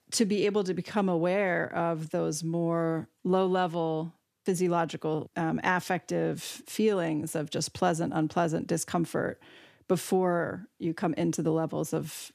to be able to become aware of those more low level physiological, um, affective feelings of just pleasant, unpleasant, discomfort before you come into the levels of